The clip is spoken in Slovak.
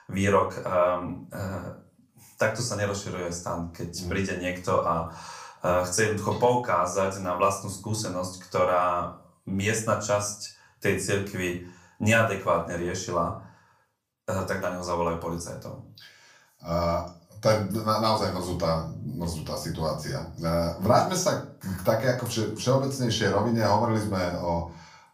výrok e, e, takto sa nerozširuje stan, keď príde niekto a e, chce jednoducho poukázať na vlastnú skúsenosť, ktorá miestna časť tej cirkvi neadekvátne riešila a, tak na neho zavolajú policajtov. Uh, to je na- naozaj mrzutá, mrzutá situácia. Uh, vráťme sa k, k- také ako vše- všeobecnejšej rovine. Hovorili sme o-,